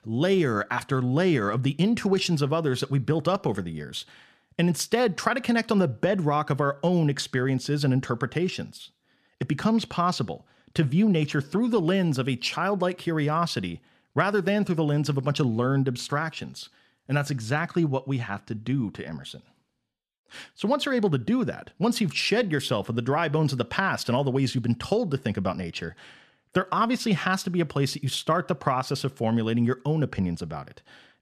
layer after layer of the intuitions of others that we built up over the years and instead try to connect on the bedrock of our own experiences and interpretations. It becomes possible to view nature through the lens of a childlike curiosity. Rather than through the lens of a bunch of learned abstractions. And that's exactly what we have to do to Emerson. So, once you're able to do that, once you've shed yourself of the dry bones of the past and all the ways you've been told to think about nature, there obviously has to be a place that you start the process of formulating your own opinions about it.